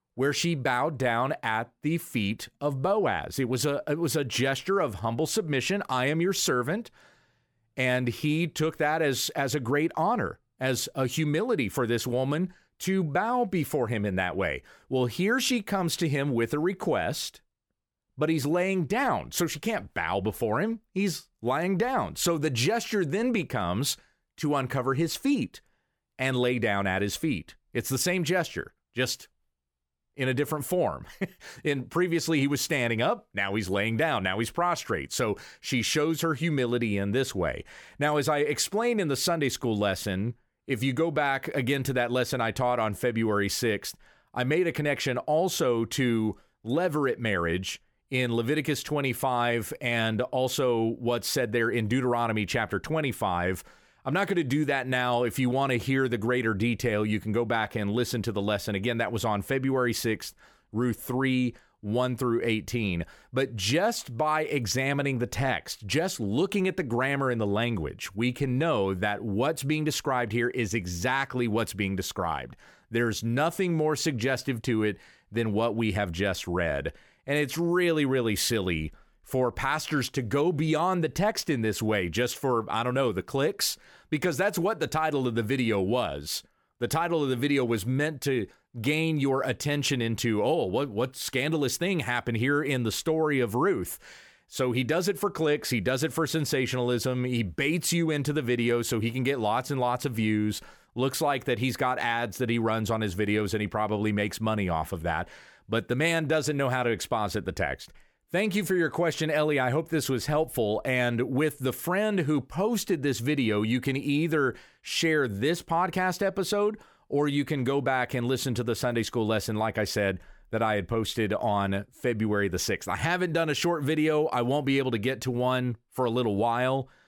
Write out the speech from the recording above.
where she bowed down at the feet of Boaz. It was a, it was a gesture of humble submission I am your servant, and he took that as, as a great honor. As a humility for this woman to bow before him in that way. Well, here she comes to him with a request, but he's laying down. So she can't bow before him. He's lying down. So the gesture then becomes to uncover his feet and lay down at his feet. It's the same gesture, just in a different form. In previously, he was standing up. Now he's laying down. Now he's prostrate. So she shows her humility in this way. Now, as I explained in the Sunday school lesson, if you go back again to that lesson I taught on February 6th, I made a connection also to leveret marriage in Leviticus 25 and also what's said there in Deuteronomy chapter 25. I'm not going to do that now. If you want to hear the greater detail, you can go back and listen to the lesson. Again, that was on February 6th, Ruth 3. 1 through 18. But just by examining the text, just looking at the grammar and the language, we can know that what's being described here is exactly what's being described. There's nothing more suggestive to it than what we have just read. And it's really really silly for pastors to go beyond the text in this way just for I don't know, the clicks, because that's what the title of the video was. The title of the video was meant to gain your attention into, oh, what what scandalous thing happened here in the story of Ruth? So he does it for clicks, he does it for sensationalism. He baits you into the video so he can get lots and lots of views. Looks like that he's got ads that he runs on his videos and he probably makes money off of that. But the man doesn't know how to exposit the text. Thank you for your question, Ellie. I hope this was helpful and with the friend who posted this video, you can either share this podcast episode or you can go back and listen to the Sunday school lesson, like I said, that I had posted on February the 6th. I haven't done a short video. I won't be able to get to one for a little while,